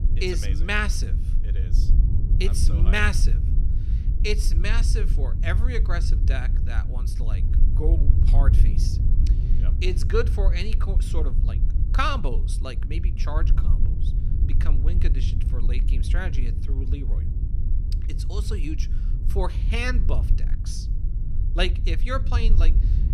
it's is amazing. massive it is it's so massive high. it's massive for every aggressive deck that wants to like go hard face yep. it's good for any co- sort of like combos like maybe charge combos become win conditions for late game strategy through leroy it's also huge for hand buff decks like if you're playing like